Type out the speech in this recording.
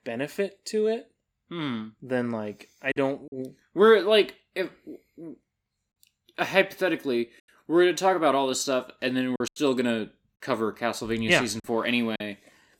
benefit to it hmm. then like i don't we're like if hypothetically we're gonna talk about all this stuff and then we're still gonna Cover Castlevania yeah. season four anyway,